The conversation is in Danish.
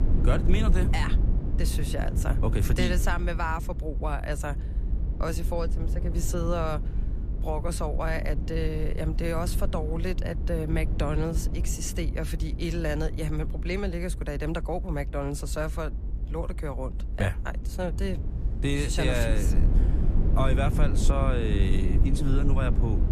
Gør det, mener det? Ja, det synes jeg altså. Okay, fordi... Det er det samme med vareforbrugere, altså... Også i forhold til dem, så kan vi sidde og brokke os over, at øh, jamen, det er også for dårligt, at øh, McDonald's eksisterer, fordi et eller andet... Ja, men problemet ligger sgu da i dem, der går på McDonald's og sørger for, at lortet at kører rundt. Ja. så ja, det, det, det synes, ja, jeg, er fisk. Og i hvert fald så øh, indtil videre, nu var jeg på